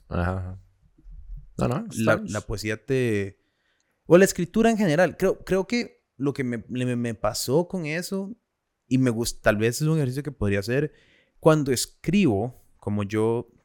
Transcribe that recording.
ajá, ajá. no no la, la poesía te o la escritura en general. Creo, creo que lo que me, me, me pasó con eso, y me gustó, tal vez es un ejercicio que podría hacer, cuando escribo, como yo